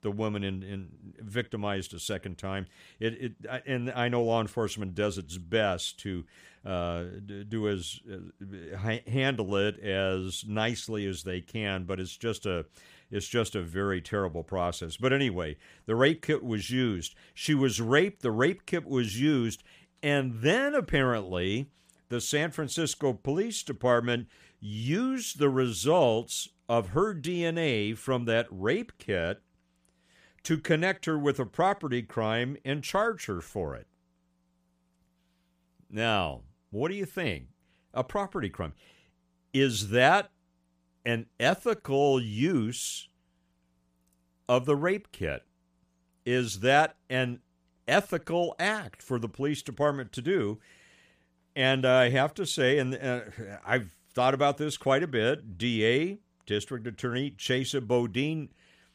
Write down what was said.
The woman in, in victimized a second time. It, it, and I know law enforcement does its best to uh, do as handle it as nicely as they can, but it's just a, it's just a very terrible process. But anyway, the rape kit was used. She was raped, the rape kit was used. And then apparently, the San Francisco Police Department used the results of her DNA from that rape kit to connect her with a property crime and charge her for it now what do you think a property crime is that an ethical use of the rape kit is that an ethical act for the police department to do and i have to say and i've thought about this quite a bit da district attorney chesa bodine